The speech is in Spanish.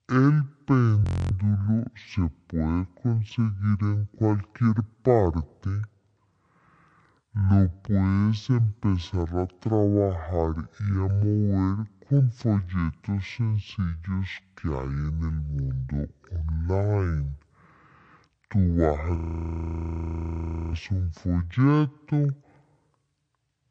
El péndulo se puede conseguir en cualquier parte lo puedes empezar a trabajar y a mover con folletos sencillos que hay en el mundo online. Tú bajas un folleto,